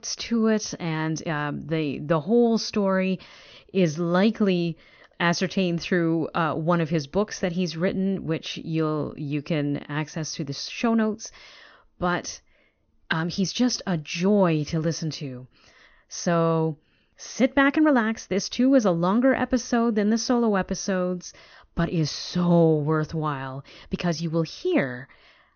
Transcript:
to it, and um, the the whole story is likely ascertained through uh, one of his books that he's written, which you'll you can access through the show notes. But um, he's just a joy to listen to, so sit back and relax. This too is a longer episode than the solo episodes, but is so worthwhile because you will hear.